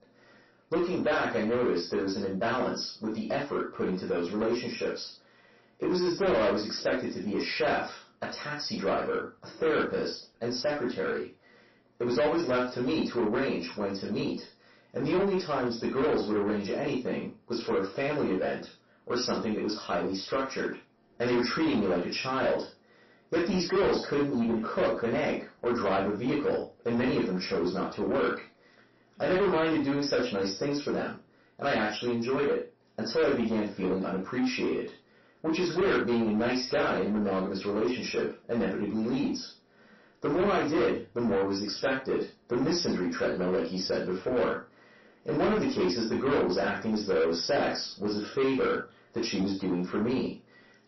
Looking back, I noticed there is an imbalance with the effort put into those relationships. It was as though I was expected to be a chef, a taxi driver, a therapist, and secretary. It was always left to me to arrange when to meet, and the only times the girls would arrange anything was for a family event or something that was highly structured, and they were treating me like a child. Yet these girls couldn't even cook an egg or drive a vehicle, and many of them chose not to work. I never minded doing such nice things for them, and I actually enjoyed it, until I began feeling unappreciated, which is where being a nice guy in a monogamous relationship inevitably leads. The more I did, the more was expected, the misandry treadmill, like you said before. In one of the cases the girl was acting as though sex was a favor that she was doing for me.